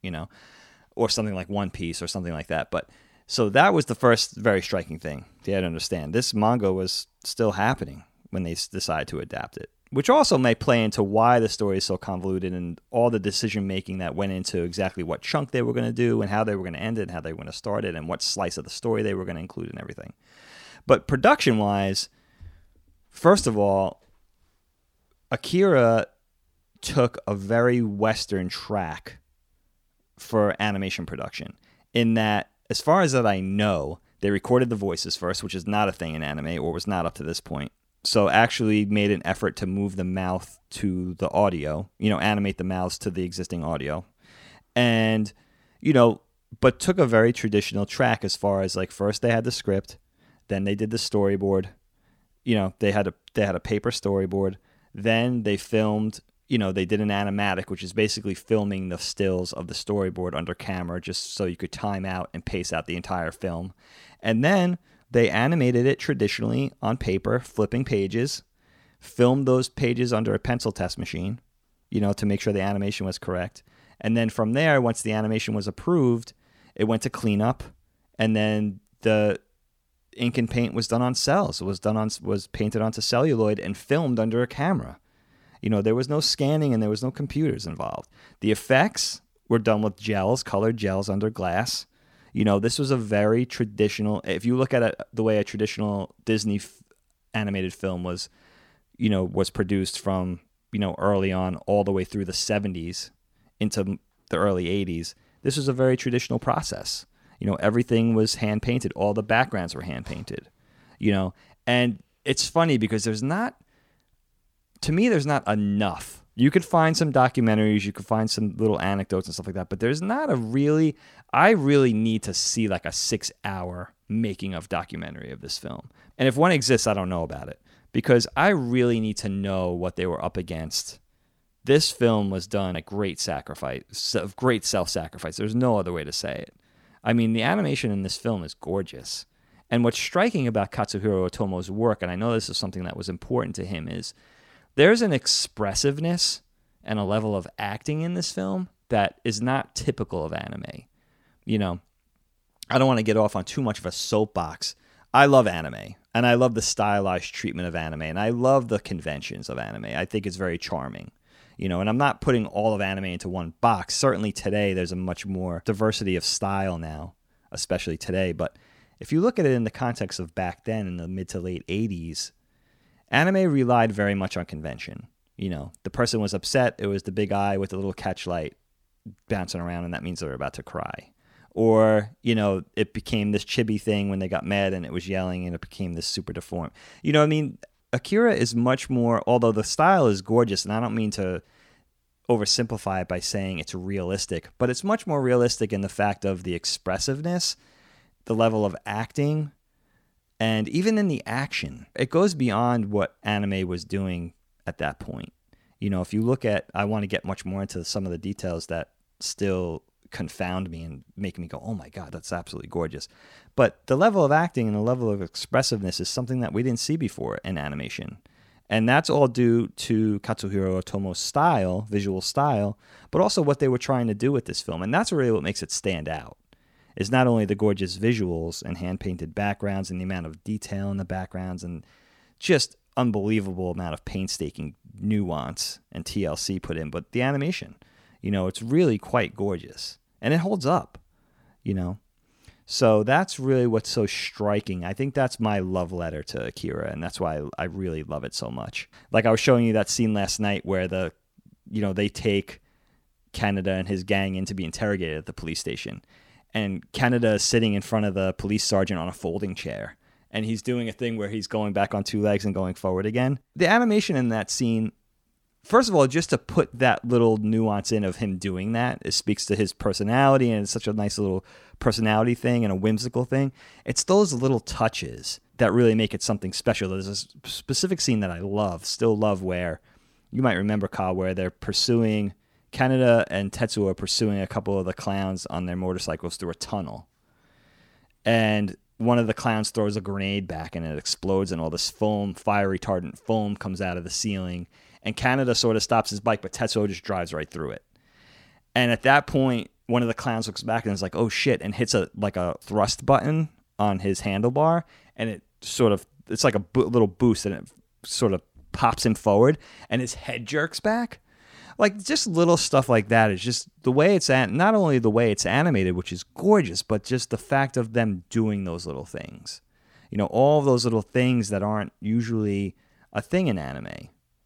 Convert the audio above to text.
you know or something like one piece or something like that but so that was the first very striking thing had to understand this manga was still happening when they s- decided to adapt it which also may play into why the story is so convoluted and all the decision making that went into exactly what chunk they were going to do and how they were going to end it and how they were going to start it and what slice of the story they were going to include and in everything but production wise First of all, Akira took a very Western track for animation production. In that, as far as that I know, they recorded the voices first, which is not a thing in anime, or was not up to this point. So, actually, made an effort to move the mouth to the audio. You know, animate the mouths to the existing audio, and you know, but took a very traditional track. As far as like, first they had the script, then they did the storyboard you know they had a they had a paper storyboard then they filmed you know they did an animatic which is basically filming the stills of the storyboard under camera just so you could time out and pace out the entire film and then they animated it traditionally on paper flipping pages filmed those pages under a pencil test machine you know to make sure the animation was correct and then from there once the animation was approved it went to cleanup and then the Ink and paint was done on cells. It was, done on, was painted onto celluloid and filmed under a camera. You know, there was no scanning and there was no computers involved. The effects were done with gels, colored gels under glass. You know, this was a very traditional. If you look at it the way a traditional Disney animated film was, you know, was produced from, you know, early on all the way through the 70s into the early 80s. This was a very traditional process. You know, everything was hand painted. All the backgrounds were hand painted, you know? And it's funny because there's not, to me, there's not enough. You could find some documentaries, you could find some little anecdotes and stuff like that, but there's not a really, I really need to see like a six hour making of documentary of this film. And if one exists, I don't know about it because I really need to know what they were up against. This film was done a great sacrifice, of great self sacrifice. There's no other way to say it. I mean, the animation in this film is gorgeous. And what's striking about Katsuhiro Otomo's work, and I know this is something that was important to him, is there's an expressiveness and a level of acting in this film that is not typical of anime. You know, I don't want to get off on too much of a soapbox. I love anime, and I love the stylized treatment of anime, and I love the conventions of anime. I think it's very charming. You know, and I'm not putting all of anime into one box. Certainly today, there's a much more diversity of style now, especially today. But if you look at it in the context of back then, in the mid to late 80s, anime relied very much on convention. You know, the person was upset, it was the big eye with the little catchlight bouncing around, and that means they're about to cry. Or, you know, it became this chibi thing when they got mad and it was yelling and it became this super deformed. You know what I mean? akira is much more although the style is gorgeous and i don't mean to oversimplify it by saying it's realistic but it's much more realistic in the fact of the expressiveness the level of acting and even in the action it goes beyond what anime was doing at that point you know if you look at i want to get much more into some of the details that still confound me and make me go, oh my God, that's absolutely gorgeous. But the level of acting and the level of expressiveness is something that we didn't see before in animation. And that's all due to Katsuhiro Otomo's style, visual style, but also what they were trying to do with this film. And that's really what makes it stand out. Is not only the gorgeous visuals and hand painted backgrounds and the amount of detail in the backgrounds and just unbelievable amount of painstaking nuance and TLC put in, but the animation, you know, it's really quite gorgeous and it holds up you know so that's really what's so striking i think that's my love letter to akira and that's why i really love it so much like i was showing you that scene last night where the you know they take canada and his gang in to be interrogated at the police station and canada is sitting in front of the police sergeant on a folding chair and he's doing a thing where he's going back on two legs and going forward again the animation in that scene first of all just to put that little nuance in of him doing that it speaks to his personality and it's such a nice little personality thing and a whimsical thing it's those little touches that really make it something special there's a specific scene that i love still love where you might remember Kyle where they're pursuing canada and tetsuo are pursuing a couple of the clowns on their motorcycles through a tunnel and one of the clowns throws a grenade back and it explodes and all this foam fire retardant foam comes out of the ceiling and Canada sort of stops his bike, but Tetsuo just drives right through it. And at that point, one of the clowns looks back and is like, "Oh shit!" and hits a like a thrust button on his handlebar, and it sort of it's like a b- little boost, and it sort of pops him forward. And his head jerks back, like just little stuff like that is just the way it's at not only the way it's animated, which is gorgeous, but just the fact of them doing those little things, you know, all those little things that aren't usually a thing in anime.